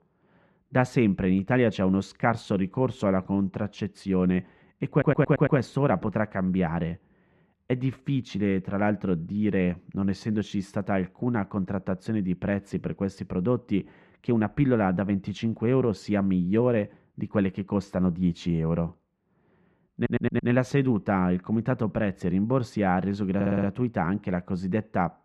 Da sempre in Italia c'è uno scarso ricorso alla contraccezione. E questo ora potrà cambiare. È difficile, tra l'altro, dire, non essendoci stata alcuna contrattazione di prezzi per questi prodotti, che una pillola da 25 euro sia migliore di quelle che costano 10 euro. Nella seduta, il comitato prezzi e rimborsi ha reso gratuita anche la cosiddetta